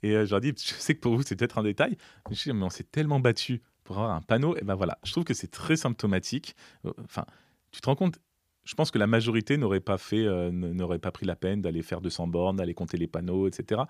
Et je leur dis je sais que pour vous c'est peut-être un détail, mais on s'est tellement battu. Avoir un panneau, et ben voilà, je trouve que c'est très symptomatique. Enfin, tu te rends compte, je pense que la majorité n'aurait pas fait, euh, n'aurait pas pris la peine d'aller faire 200 bornes, d'aller compter les panneaux, etc.